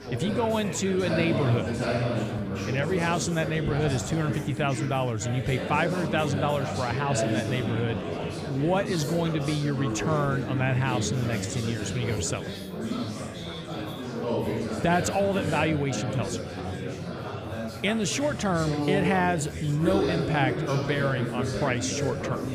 If you go into a neighborhood and every house in that neighborhood is $250,000 and you pay $500,000 for a house in that neighborhood, what is going to be your return on that house in the next 10 years when you go to sell it? That's all that valuation tells you. In the short term, it has no impact or bearing on price short term.